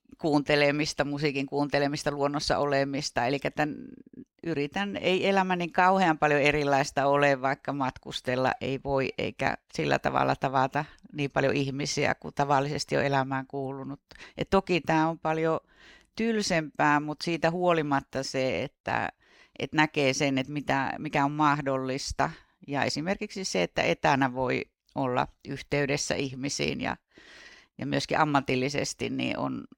kuuntelemista, musiikin kuuntelemista, luonnossa olemista. Eli tämän, yritän, ei elämä niin kauhean paljon erilaista ole, vaikka matkustella ei voi, eikä sillä tavalla tavata niin paljon ihmisiä kuin tavallisesti on elämään kuulunut. Ja toki tämä on paljon tylsempää, mutta siitä huolimatta se, että, että näkee sen, että mitä, mikä on mahdollista. Ja esimerkiksi se, että etänä voi olla yhteydessä ihmisiin ja, ja myöskin ammatillisesti, niin on,